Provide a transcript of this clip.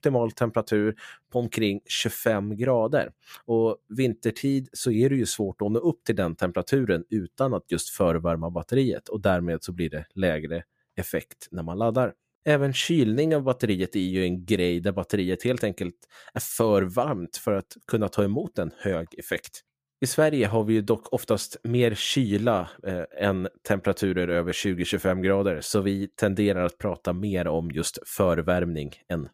temperatur på omkring 25 grader. Och Vintertid så är det ju svårt att nå upp till den temperaturen utan att just förvärma batteriet och därmed så blir det lägre effekt när man laddar. Även kylning av batteriet är ju en grej där batteriet helt enkelt är för varmt för att kunna ta emot en hög effekt. I Sverige har vi ju dock oftast mer kyla än temperaturer över 20-25 grader, så vi tenderar att prata mer om just förvärmning än